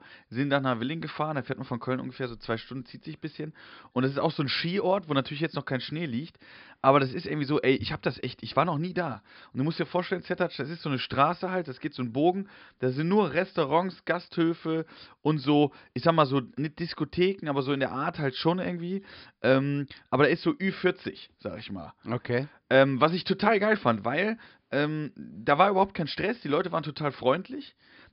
Sind dann nach Willing gefahren. Da fährt man von Köln ungefähr so zwei Stunden, zieht sich ein bisschen. Und das ist auch so ein Skiort, wo natürlich jetzt noch kein Schnee liegt aber das ist irgendwie so ey ich habe das echt ich war noch nie da und du musst dir vorstellen Zetatsch das ist so eine Straße halt das geht so einen Bogen da sind nur Restaurants Gasthöfe und so ich sag mal so nicht Diskotheken aber so in der Art halt schon irgendwie ähm, aber da ist so Ü40 sag ich mal okay ähm, was ich total geil fand weil ähm, da war überhaupt kein Stress die Leute waren total freundlich